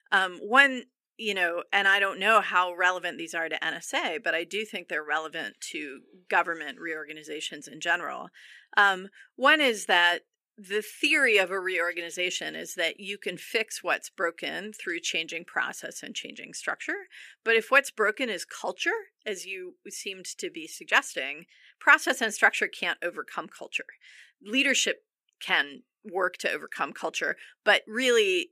Um, one, you know, and I don't know how relevant these are to NSA, but I do think they're relevant to government reorganizations in general. Um, one is that the theory of a reorganization is that you can fix what's broken through changing process and changing structure. But if what's broken is culture, as you seemed to be suggesting, process and structure can't overcome culture. Leadership can work to overcome culture but really